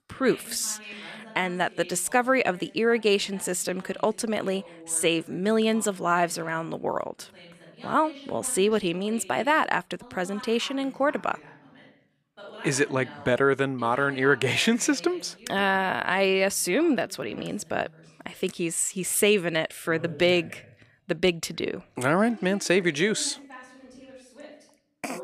proofs, and that the discovery of the irrigation system could ultimately save millions of lives around the world well we'll see what he means by that after the presentation in cordoba. is it like better than modern irrigation systems uh i assume that's what he means but i think he's he's saving it for the big the big to do all right man save your juice